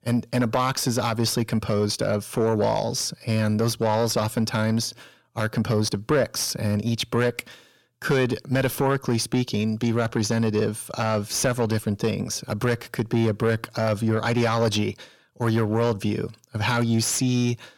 and, and a box is obviously composed of four walls. And those walls oftentimes are composed of bricks. And each brick could, metaphorically speaking, be representative of several different things. A brick could be a brick of your ideology or your worldview, of how you see